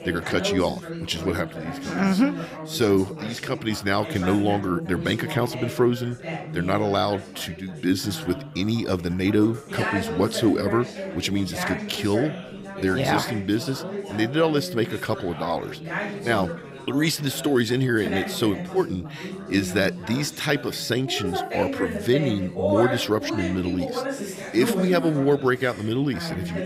they're gonna cut you off, which is what happened to these companies. Mm-hmm. So, these companies now can no longer, their bank accounts have been frozen. They're not allowed to do business with any of the NATO companies whatsoever, which means this could kill their yeah. existing business. And they did all this to make a couple of dollars. Now, the reason this story's in here and it's so important is that these type of sanctions are preventing more disruption in the Middle East. If we have a war break out in the Middle East, and if you